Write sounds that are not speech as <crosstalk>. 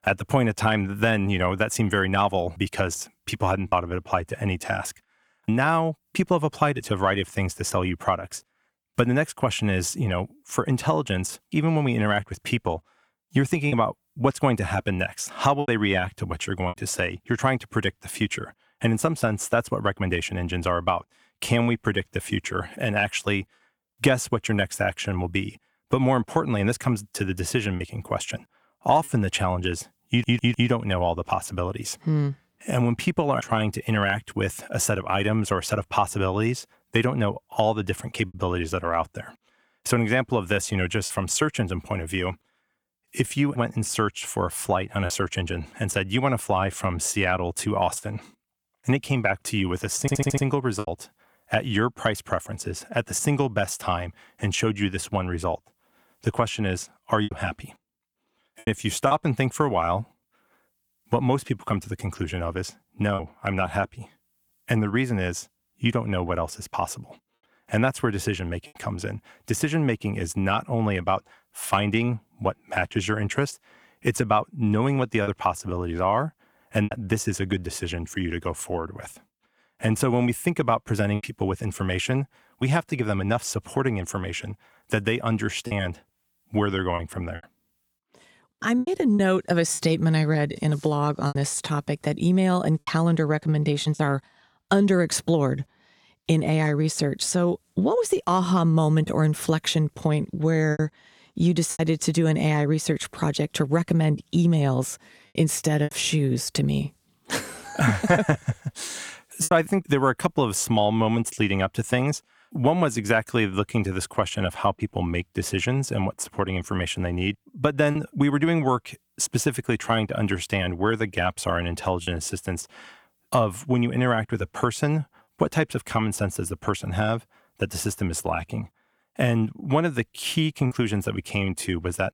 At the point of time then, you know that seemed very novel because people hadn't thought of it applied to any task. Now people have applied it to a variety of things to sell you products. But the next question is, you know, for intelligence, even when we interact with people, you're thinking about what's going to happen next. How will they react to what you're going to say? You're trying to predict the future, and in some sense, that's what recommendation engines are about. Can we predict the future and actually guess what your next action will be? But more importantly, and this comes to the decision-making question, often the challenge is. You don't know all the possibilities. Hmm. And when people are trying to interact with a set of items or a set of possibilities, they don't know all the different capabilities that are out there. So an example of this, you know, just from search engine point of view, if you went and searched for a flight on a search engine and said you want to fly from Seattle to Austin, and it came back to you with a single result at your price preferences, at the single best time, and showed you this one result. The question is, are you happy? And if you stop and think for a while. What most people come to the conclusion of is, no, I'm not happy. And the reason is you don't know what else is possible. And that's where decision making comes in. Decision making is not only about finding what matches your interest, it's about knowing what the other possibilities are and that this is a good decision for you to go forward with. And so when we think about presenting people with information, we have to give them enough supporting information that they understand where they're going from there. I made a note of a statement I read in a blog on this topic that email and calendar recommendations are underexplored in AI research. So, what was the aha moment or inflection point where you decided to do an AI research project to recommend emails instead of shoes to me? <laughs> <laughs> so, I think there were a couple of small moments leading up to things. One was exactly looking to this question of how people make decisions and what supporting information they need. But then we were doing work specifically trying to understand where the gaps are in intelligent assistance of when you interact with a person, what types of common sense does the person have that the system is lacking? And one of the key conclusions that we came to was that